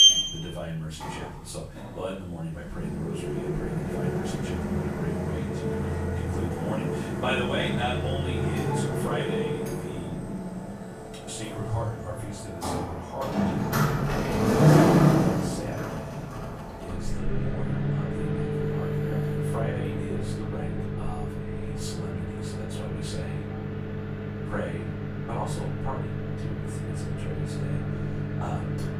the Divine Mercy Chaplet. So they'll end the morning by praying the rosary and praying the Divine Mercy Chaplet. What a great way to conclude the morning! By the way, not only is Friday the Sacred Heart, our feast of the Sacred Heart, but because of that, then Saturday. Is the memorial of the Immaculate Heart of Mary, and Friday is the rank of a solemnity. So that's why we say pray, but also party too. It's it's a joyous day. Um,